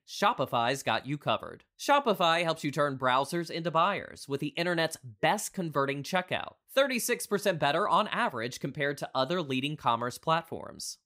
Shopify's got you covered. Shopify helps you turn browsers into buyers with the internet's best converting checkout, 36% better on average compared to other leading commerce platforms.